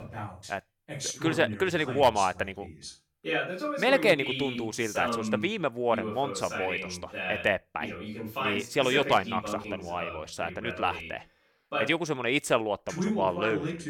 Kyllä se, kyl se niin huomaa, että niin kun, melkein niin tuntuu siltä, että se on sitä viime vuoden Monsan voitosta eteenpäin. Niin siellä on jotain naksahtanut aivoissa, että nyt lähtee. Että joku semmoinen itseluottamus on vaan